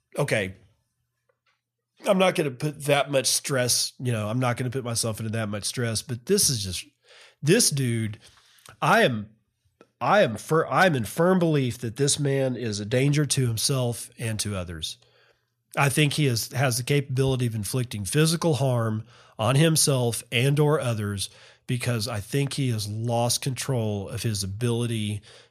Okay, I'm not going to put that much stress. You know, I'm not going to put myself into that much stress. But this is just this dude. I am. I am. For I'm in firm belief that this man is a danger to himself and to others. I think he has has the capability of inflicting physical harm on himself and or others because I think he has lost control of his ability.